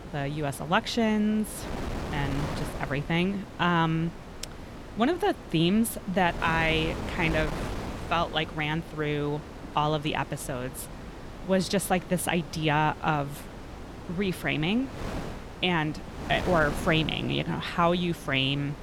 the us elections and just everything um, one of the themes that i kind of felt like ran through all of the episodes was just like this idea of reframing and or framing, you know, how you frame